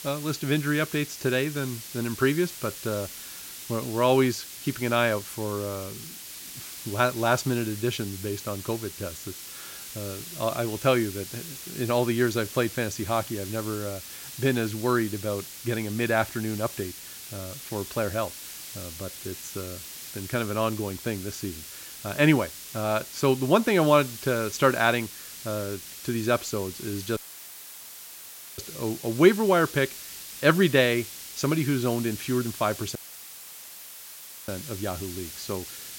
uh, list of injury updates today than than in previous. But uh, we're, we're always keeping an eye out for. Uh, Last minute additions based on COVID tests. It's, uh, I will tell you that in all the years I've played fantasy hockey, I've never uh, been as worried about getting a mid afternoon update uh, for player health, uh, but it's, uh, it's been kind of an ongoing thing this season. Uh, anyway, uh, so the one thing I wanted to start adding uh, to these episodes is just a, a waiver wire pick every day somebody who's owned in fewer than 5% of Yahoo League. So